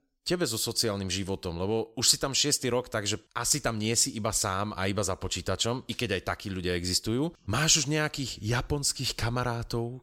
tebe so sociálnym životom, lebo už si tam 6 rok, takže asi tam nie si iba sám a iba za počítačom, i keď aj takí ľudia existujú. Máš už nejakých japonských kamarátov,